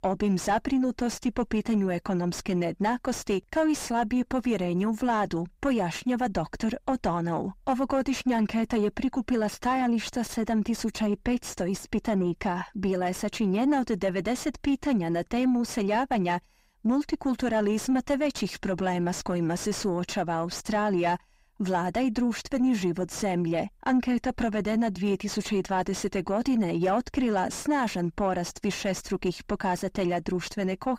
obim zabrinutosti po pitanju ekonomske nejednakosti kao i slabije povjerenje u vladu, pojašnjava dr. O'Donnell. Ovogodišnja anketa je prikupila stajališta 7500 ispitanika. Bila je sačinjena od 90 pitanja na temu useljavanja, multikulturalizma te većih problema s kojima se suočava Australija, Vlada i društveni život zemlje. Anketa provedena 2020. godine je otkrila snažan porast višestrukih pokazatelja društvene